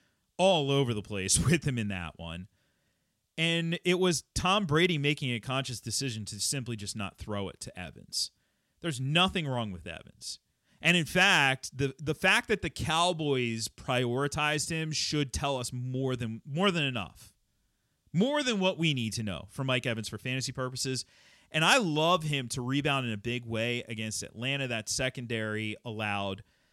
all over the place with him in that one. And it was Tom Brady making a conscious decision to simply just not throw it to Evans. There's nothing wrong with Evans. And in fact, the, the fact that the Cowboys prioritized him should tell us more than, more than enough more than what we need to know for mike evans for fantasy purposes and i love him to rebound in a big way against atlanta that secondary allowed